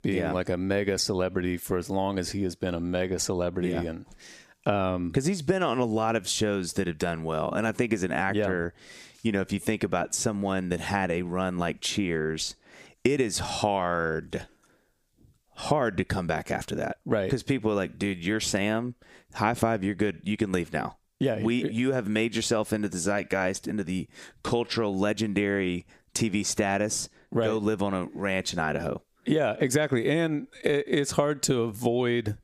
being yeah. like a mega celebrity for as long as he has been a mega celebrity. Because yeah. um, he's been on a lot of shows that have done well. And I think as an actor, yeah. you know, if you think about someone that had a run like Cheers, it is hard, hard to come back after that. Right. Because people are like, dude, you're Sam. High five, you're good. You can leave now. Yeah. We, you have made yourself into the zeitgeist, into the cultural legendary. TV status, right. go live on a ranch in Idaho. Yeah, exactly. And it's hard to avoid